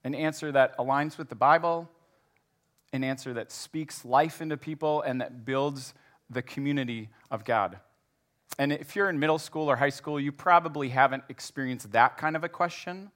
an answer that aligns with the bible an answer that speaks life into people and that builds the community of god and if you're in middle school or high school you probably haven't experienced that kind of a question